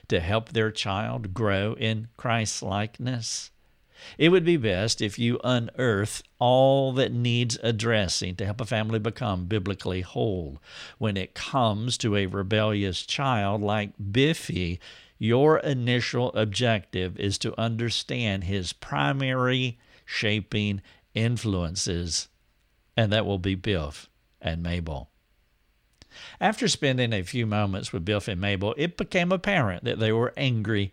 to help their child grow in Christ likeness it would be best if you unearth all that needs addressing to help a family become biblically whole. When it comes to a rebellious child like Biffy, your initial objective is to understand his primary shaping influences, and that will be Biff and Mabel. After spending a few moments with Biff and Mabel, it became apparent that they were angry